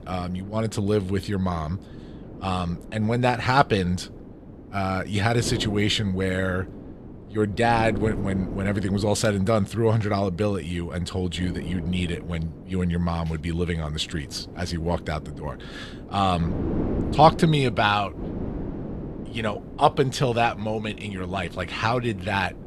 Um, you wanted to live with your mom um, and when that happened, uh, you had a situation where your dad when, when, when everything was all said and done threw a hundred dollar bill at you and told you that you'd need it when you and your mom would be living on the streets as you walked out the door um, Talk to me about you know up until that moment in your life like how did that